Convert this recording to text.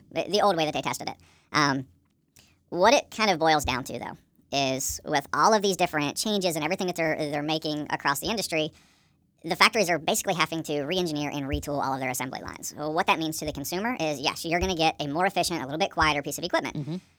the old way that they tested it. Um, what it kind of boils down to, though is with all of these different changes and everything that they're, they're making across the industry the factories are basically having to re-engineer and retool all of their assembly lines what that means to the consumer is yes you're going to get a more efficient a little bit quieter piece of equipment